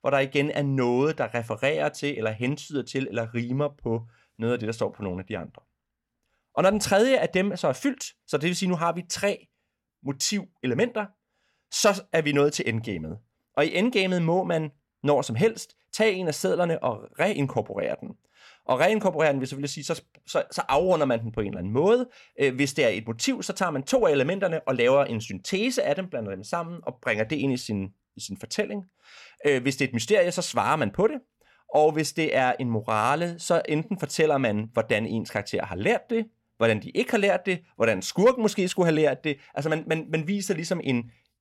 hvor der igen er noget, der refererer til, eller hensyder til, eller rimer på noget af det, der står på nogle af de andre. Og når den tredje af dem så er fyldt, så det vil sige, at nu har vi tre motivelementer, så er vi nået til endgamet. Og i endgamet må man når som helst Tag en af sædlerne og reinkorporere den. Og reinkorporere den, vil jeg vil sige, så, så, så, afrunder man den på en eller anden måde. Hvis det er et motiv, så tager man to af elementerne og laver en syntese af dem, blander dem sammen og bringer det ind i sin, i sin fortælling. Hvis det er et mysterie, så svarer man på det. Og hvis det er en morale, så enten fortæller man, hvordan ens karakter har lært det, hvordan de ikke har lært det, hvordan skurken måske skulle have lært det. Altså man, man, man viser ligesom en,